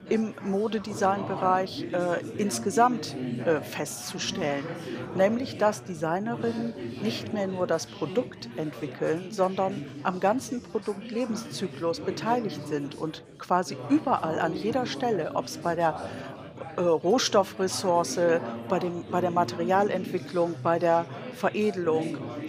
im Modedesign-Bereich äh, insgesamt äh, festzustellen, nämlich dass Designerinnen nicht mehr nur das Produkt entwickeln, sondern am ganzen Produktlebenszyklus beteiligt sind und quasi überall an jeder Stelle, ob es bei der äh, Rohstoffressource, bei, dem, bei der Materialentwicklung, bei der Veredelung,